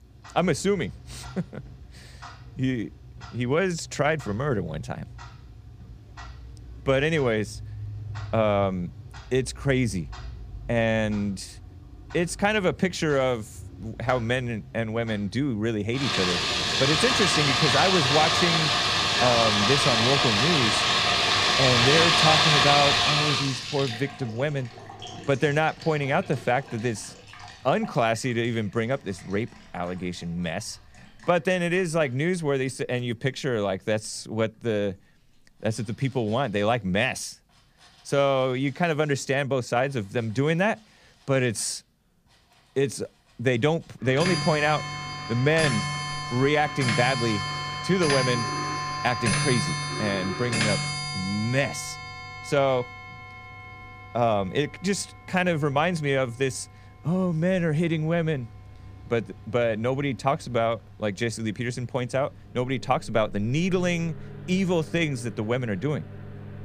I'm assuming. he he was tried for murder one time. But anyways, um it's crazy. And it's kind of a picture of how men and women do really hate each other. But it's interesting because I was watching um this on local news and they're talking about oh, these poor victim women, but they're not pointing out the fact that this unclassy to even bring up this rape allegation mess but then it is like newsworthy and you picture like that's what the that's what the people want they like mess so you kind of understand both sides of them doing that but it's it's they don't they only point out the men reacting badly to the women acting crazy and bringing up mess so um it just kind of reminds me of this Oh, men are hitting women, but but nobody talks about, like Jason Lee Peterson points out, nobody talks about the needling, evil things that the women are doing,